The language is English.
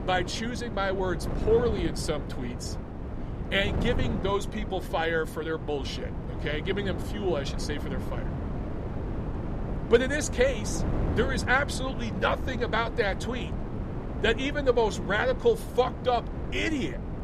by choosing my words poorly in some tweets and giving those people fire for their bullshit, okay? Giving them fuel, I should say, for their fire. But in this case, there is absolutely nothing about that tweet that even the most radical, fucked up, idiot